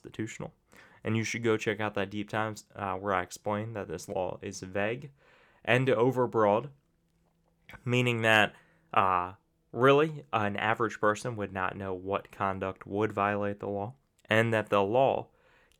And you should go check out that Deep Times uh, where I explain that this law is vague. And overbroad, meaning that uh, really uh, an average person would not know what conduct would violate the law, and that the law